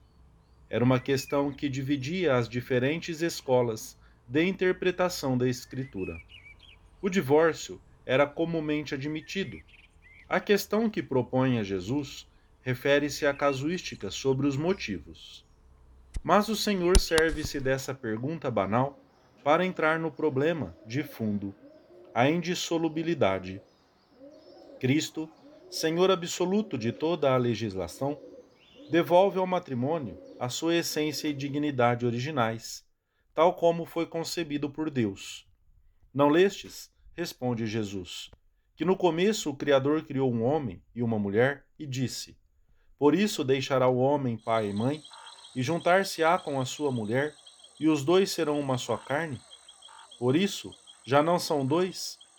Era uma questão que dividia as diferentes escolas de interpretação da Escritura. O divórcio era comumente admitido. A questão que propõe a Jesus refere-se à casuística sobre os motivos. Mas o Senhor serve-se dessa pergunta banal para entrar no problema de fundo, a indissolubilidade. Cristo, Senhor absoluto de toda a legislação, Devolve ao matrimônio a sua essência e dignidade originais, tal como foi concebido por Deus. Não lestes, responde Jesus, que no começo o Criador criou um homem e uma mulher, e disse: Por isso deixará o homem pai e mãe, e juntar-se-á com a sua mulher, e os dois serão uma só carne? Por isso já não são dois,